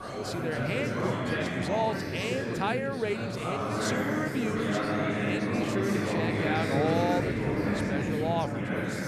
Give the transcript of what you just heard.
to see their hand-cooked test results and tire ratings and consumer reviews, and be sure to check out all the current special offers.